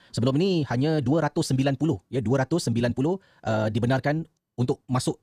Sebelum ni Hanya 290 Ya 290 uh, dibenarkan untuk masuk